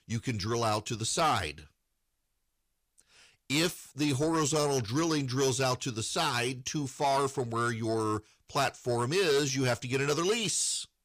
you can drill out to the side. If the horizontal drilling drills out to the side too far from where your platform is, you have to get another lease.